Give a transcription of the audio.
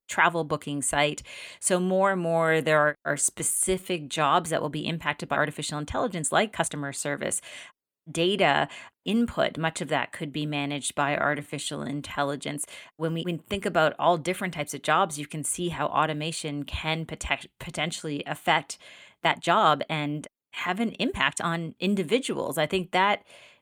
travel booking site. So, more and more, there are specific jobs that will be impacted by artificial intelligence, like customer service, data. Input, much of that could be managed by artificial intelligence. When we think about all different types of jobs, you can see how automation can protect, potentially affect that job and have an impact on individuals. I think that